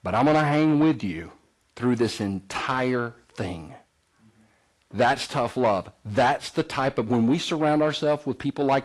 but i'm going to hang with you through this entire thing that's tough love that's the type of when we surround ourselves with people